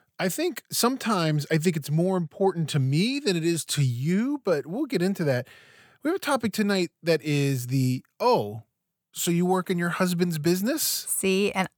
I think sometimes I think it's more important to me than it is to you, but we'll get into that. We have a topic tonight that is the oh. So you work in your husband's business? See, and